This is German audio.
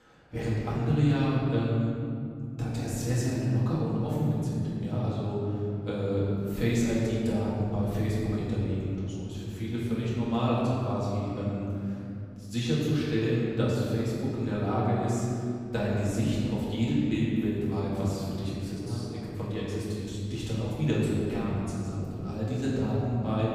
während andere ja, ähm, der sehr, sehr locker und offen mit sind. Mhm. Ja, also äh, Face-ID-Daten bei Facebook hinterlegen oder so ist für viele völlig normal. Also, quasi ähm, sicherzustellen, dass Facebook in der Lage ist, dein Gesicht auf jedem Bild weltweit, was für dich exist- ja. von dir existiert, dich dann auch wiederzuerkennen ja. insgesamt und all diese Daten bei,